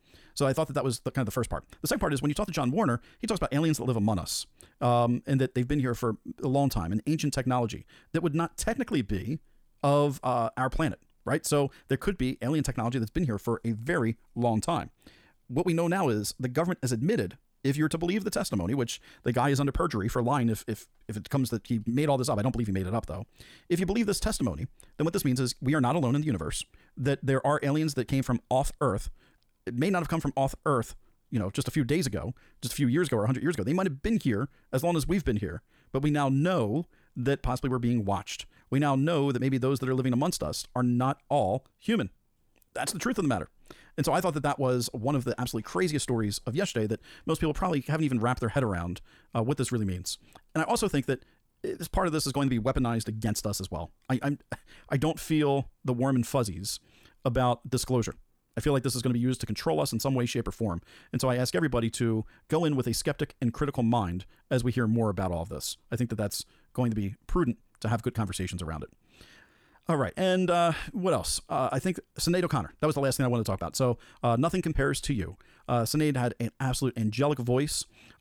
so, I thought that that was the, kind of the first part. The second part is when you talk to John Warner, he talks about aliens that live among us um, and that they've been here for a long time, an ancient technology that would not technically be of uh, our planet, right? So, there could be alien technology that's been here for a very long time. What we know now is the government has admitted. If you're to believe the testimony, which the guy is under perjury for lying if if if it comes that he made all this up, I don't believe he made it up though. If you believe this testimony, then what this means is we are not alone in the universe, that there are aliens that came from off earth. It may not have come from off earth, you know, just a few days ago, just a few years ago or a hundred years ago. They might have been here as long as we've been here, but we now know. That possibly we're being watched. We now know that maybe those that are living amongst us are not all human. That's the truth of the matter. And so I thought that that was one of the absolutely craziest stories of yesterday that most people probably haven't even wrapped their head around uh, what this really means. And I also think that it, this part of this is going to be weaponized against us as well. I I'm, I don't feel the warm and fuzzies. About disclosure. I feel like this is going to be used to control us in some way, shape, or form. And so I ask everybody to go in with a skeptic and critical mind as we hear more about all of this. I think that that's going to be prudent to have good conversations around it. All right. And uh, what else? Uh, I think Sinead O'Connor. That was the last thing I wanted to talk about. So uh, nothing compares to you. Uh, Sinead had an absolute angelic voice.